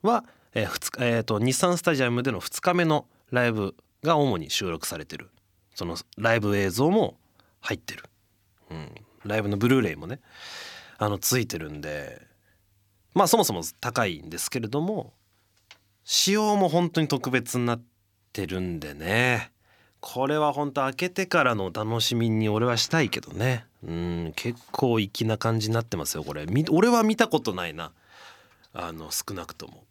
は、えー2日,えー、と日産スタジアムでの2日目のライブが主に収録されてるライブのブルーレイもねあのついてるんでまあそもそも高いんですけれども仕様も本当に特別になってるんでね。これは本当開けてからの楽しみに俺はしたいけどねうん結構粋な感じになってますよこれ俺は見たことないなあの少なくとも